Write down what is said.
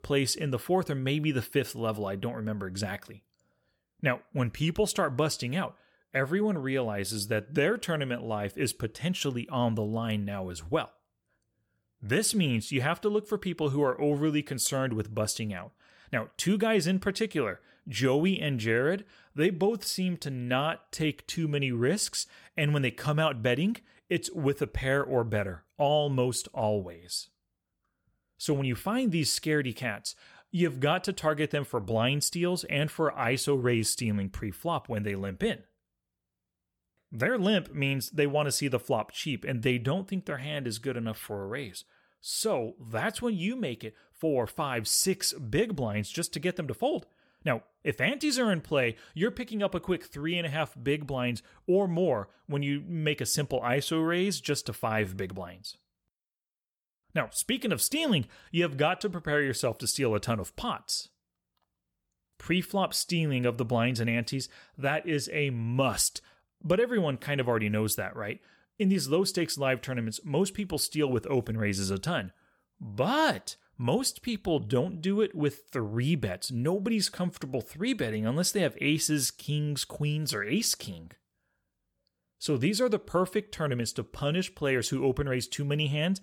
place in the fourth or maybe the fifth level i don't remember exactly now when people start busting out everyone realizes that their tournament life is potentially on the line now as well this means you have to look for people who are overly concerned with busting out. Now, two guys in particular, Joey and Jared, they both seem to not take too many risks. And when they come out betting, it's with a pair or better, almost always. So when you find these scaredy cats, you've got to target them for blind steals and for ISO raise stealing pre-flop when they limp in. Their limp means they want to see the flop cheap and they don't think their hand is good enough for a raise. So that's when you make it four, five, six big blinds just to get them to fold. Now, if anties are in play, you're picking up a quick three and a half big blinds or more when you make a simple ISO raise just to five big blinds. Now, speaking of stealing, you have got to prepare yourself to steal a ton of pots. Pre-flop stealing of the blinds and anties, that is a must. But everyone kind of already knows that, right? In these low stakes live tournaments, most people steal with open raises a ton. But most people don't do it with three bets. Nobody's comfortable three betting unless they have aces, kings, queens, or ace king. So these are the perfect tournaments to punish players who open raise too many hands,